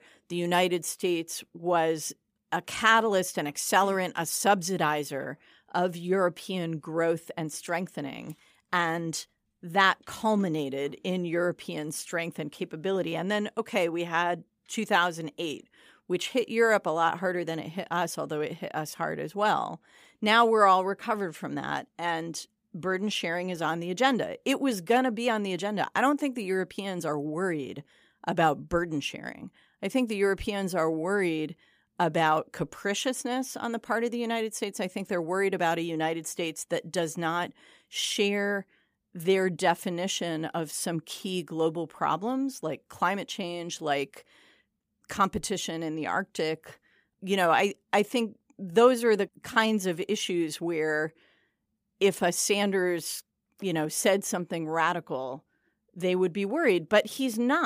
the United States was a catalyst, an accelerant, a subsidizer of European growth and strengthening. And that culminated in European strength and capability. And then, okay, we had 2008. Which hit Europe a lot harder than it hit us, although it hit us hard as well. Now we're all recovered from that, and burden sharing is on the agenda. It was going to be on the agenda. I don't think the Europeans are worried about burden sharing. I think the Europeans are worried about capriciousness on the part of the United States. I think they're worried about a United States that does not share their definition of some key global problems like climate change, like competition in the arctic you know I, I think those are the kinds of issues where if a sanders you know said something radical they would be worried but he's